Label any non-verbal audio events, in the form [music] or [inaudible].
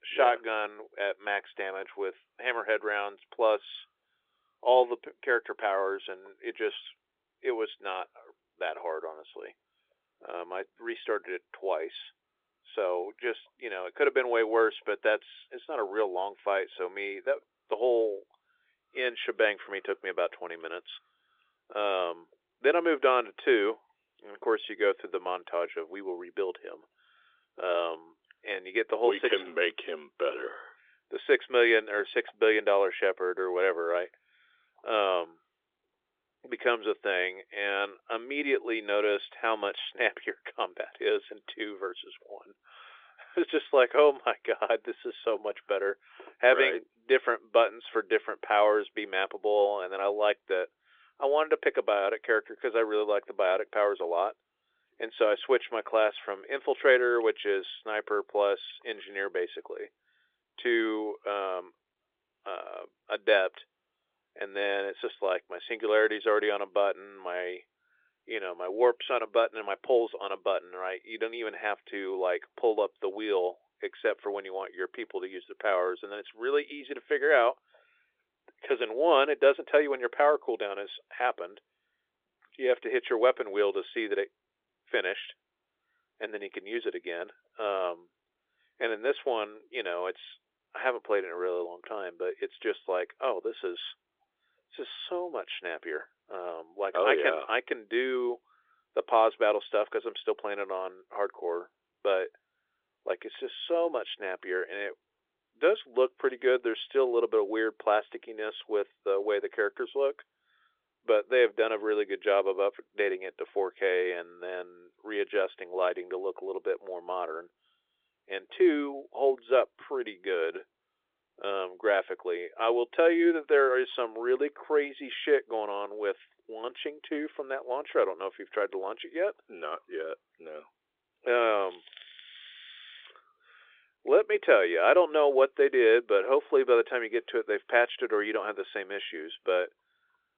shotgun yeah. at max damage with hammerhead rounds plus all the p- character powers, and it just it was not that hard, honestly. Um, I restarted it twice, so just you know, it could have been way worse. But that's it's not a real long fight. So me that the whole in shebang for me took me about twenty minutes. Um then I moved on to two, and of course you go through the montage of we will rebuild him. Um and you get the whole We six, can make him better. The six million or six billion dollar shepherd or whatever, right? Um becomes a thing, and immediately noticed how much snappier combat is in two versus one. [laughs] it was just like, oh my god, this is so much better. Having right. different buttons for different powers be mappable, and then I liked that. I wanted to pick a biotic character because I really like the biotic powers a lot, and so I switched my class from infiltrator, which is sniper plus engineer, basically, to um, uh, adept, and then it's just like my singularity's already on a button, my you know my warp's on a button and my pull's on a button, right? You don't even have to like pull up the wheel except for when you want your people to use the powers, and then it's really easy to figure out. Cause in one it doesn't tell you when your power cooldown has happened. You have to hit your weapon wheel to see that it finished, and then you can use it again. Um, and in this one, you know, it's I haven't played it in a really long time, but it's just like, oh, this is this is so much snappier. Um, like oh, I yeah. can I can do the pause battle stuff because I'm still playing it on hardcore, but like it's just so much snappier and it. Does look pretty good. There's still a little bit of weird plasticiness with the way the characters look, but they have done a really good job of updating it to 4K and then readjusting lighting to look a little bit more modern. And two holds up pretty good um, graphically. I will tell you that there is some really crazy shit going on with launching two from that launcher. I don't know if you've tried to launch it yet. Not yet, no. Um. Let me tell you, I don't know what they did, but hopefully by the time you get to it, they've patched it or you don't have the same issues. But